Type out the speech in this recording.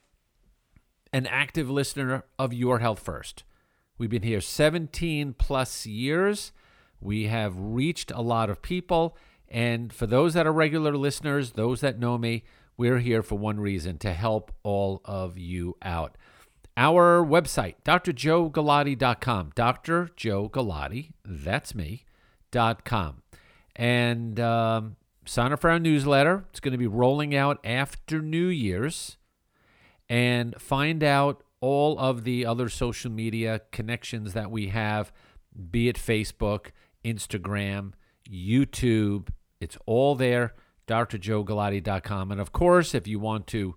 An active listener of Your Health First. We've been here 17 plus years. We have reached a lot of people. And for those that are regular listeners, those that know me, we're here for one reason to help all of you out. Our website, drjoegalati.com, drjoegalati, that's me, dot com. And um, sign up for our newsletter. It's going to be rolling out after New Year's. And find out all of the other social media connections that we have, be it Facebook, Instagram, YouTube. It's all there, drjoegalati.com. And of course, if you want to